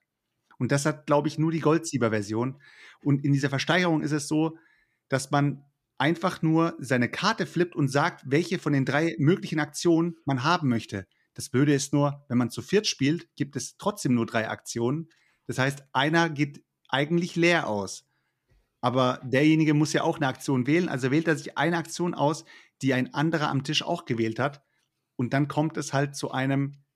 Und das hat, glaube ich, nur die Goldzieber-Version. Und in dieser Versteigerung ist es so, dass man... Einfach nur seine Karte flippt und sagt, welche von den drei möglichen Aktionen man haben möchte. Das würde ist nur, wenn man zu viert spielt, gibt es trotzdem nur drei Aktionen. Das heißt, einer geht eigentlich leer aus. Aber derjenige muss ja auch eine Aktion wählen. Also wählt er sich eine Aktion aus, die ein anderer am Tisch auch gewählt hat. Und dann kommt es halt zu einem